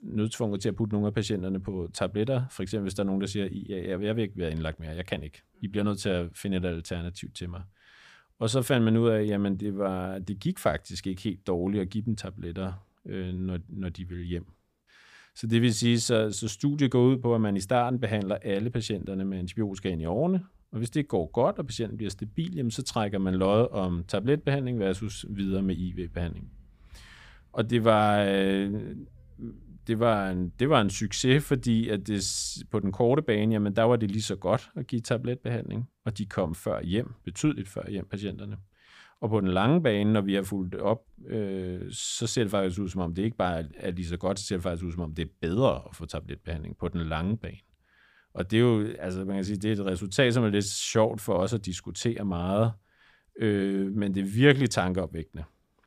nødtvunget nød til at putte nogle af patienterne på tabletter. For eksempel hvis der er nogen, der siger, at ja, jeg vil ikke være indlagt mere, jeg kan ikke. I bliver nødt til at finde et alternativ til mig. Og så fandt man ud af, at jamen, det, var, det gik faktisk ikke helt dårligt at give dem tabletter, øh, når, når de ville hjem. Så det vil sige, så, så studiet går ud på, at man i starten behandler alle patienterne med antibiotika ind i årene. Og hvis det går godt, og patienten bliver stabil, jamen, så trækker man løjet om tabletbehandling versus videre med IV-behandling. Og det var, det, var en, det var en succes, fordi at det, på den korte bane, jamen der var det lige så godt at give tabletbehandling, og de kom før hjem, betydeligt før hjem, patienterne. Og på den lange bane, når vi har fulgt op, øh, så ser det faktisk ud som om, det ikke bare er lige så godt, så ser det faktisk ud, som om, det er bedre at få tabletbehandling på den lange bane. Og det er jo altså man kan sige, at det er et resultat, som er lidt sjovt for os at diskutere meget, øh, men det er virkelig tankeopvægtende.